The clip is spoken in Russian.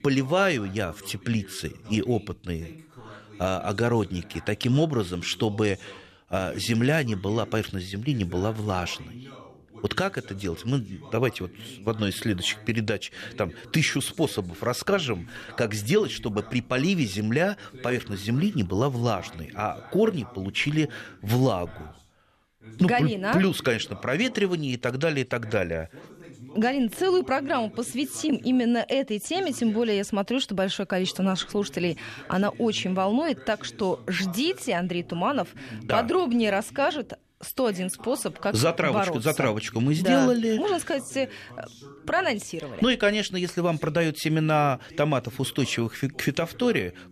поливаю я в теплице и опытные огородники таким образом, чтобы земля не была поверхность земли не была влажной вот как это делать мы давайте вот в одной из следующих передач там, тысячу способов расскажем как сделать чтобы при поливе земля поверхность земли не была влажной а корни получили влагу ну, плюс конечно проветривание и так далее и так далее Галина, целую программу посвятим именно этой теме. Тем более я смотрю, что большое количество наших слушателей, она очень волнует. Так что ждите, Андрей Туманов да. подробнее расскажет 101 способ, как за травочку, бороться. За травочку мы сделали. Да. Можно сказать... Проанонсировали. Ну и, конечно, если вам продают семена томатов, устойчивых к фитофторе,